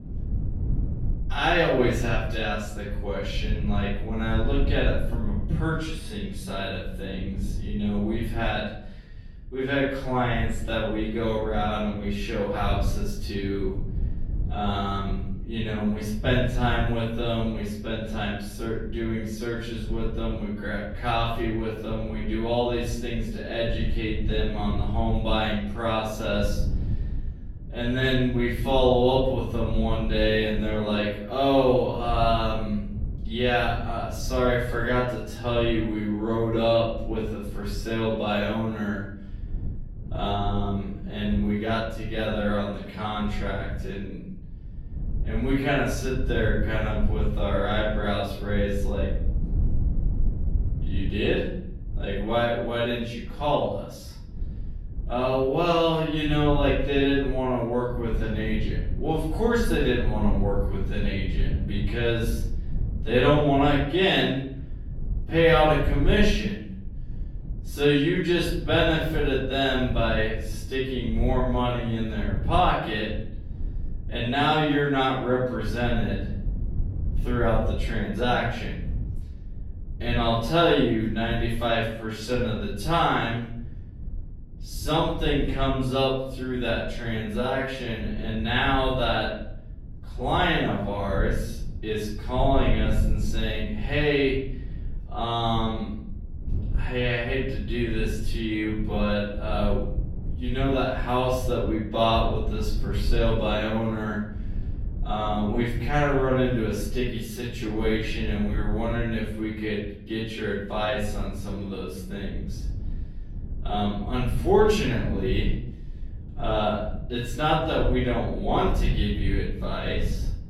I always have to ask the question like when I look at it from a purchasing side of things you know we've had we've had clients that we go around and we show houses to um you know and we spend time with them we spend time ser- doing searches with them we grab coffee with them we do all these things to educate them on the home buying process and then we follow up with them one day and they're like oh um yeah uh, sorry I forgot to tell you we wrote up with a for sale by owner um and we got together on the contract and and we kind of sit there, kind of with our eyebrows raised, like, you did. Like, why, why didn't you call us? Uh, well, you know, like they didn't want to work with an agent. Well, of course they didn't want to work with an agent because they don't want to again pay out a commission. So you just benefited them by sticking more money in their pocket, and now you're not represented throughout the transaction. And I'll tell you, ninety five percent of the time, something comes up through that transaction, and now that. Client of ours is calling us and saying, Hey, um, hey, I hate to do this to you, but uh, you know, that house that we bought with this for sale by owner, uh, we've kind of run into a sticky situation and we were wondering if we could get your advice on some of those things. Um, unfortunately, uh, it's not that we don't want to give you advice,